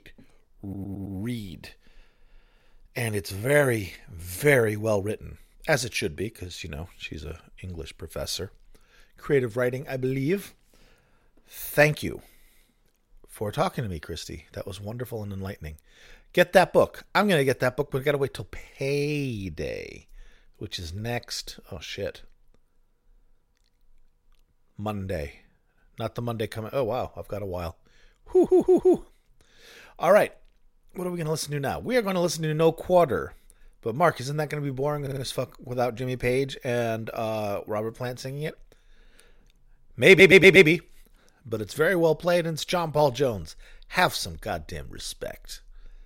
read and it's very very well written as it should be cuz you know she's a english professor creative writing i believe Thank you for talking to me, Christy. That was wonderful and enlightening. Get that book. I'm gonna get that book, but we've got to wait till payday, which is next. Oh shit. Monday. Not the Monday coming. Oh wow, I've got a while. Whew. All right. What are we gonna to listen to now? We are gonna to listen to No Quarter. But Mark, isn't that gonna be boring as fuck without Jimmy Page and uh Robert Plant singing it? Maybe. But it's very well played and it's John Paul Jones. Have some goddamn respect.